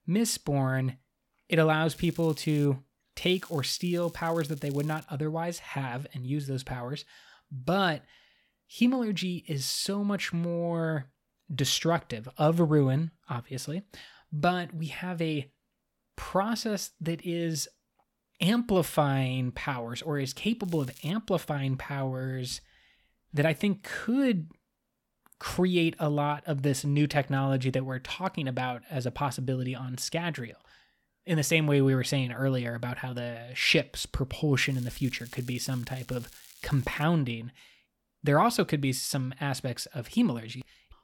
Mistborn, it allows people to take or steal powers that they would not otherwise have and use those powers. But hemallergy is so much more destructive of ruin, obviously, but we have a process that is. Amplifying powers or is capable of amplifying powers that I think could create a lot of this new technology that we're talking about as a possibility on Scadrial. In the same way we were saying earlier about how the ship's propulsion in the future could be some type of compounding, there also could be some aspects of hemallergy.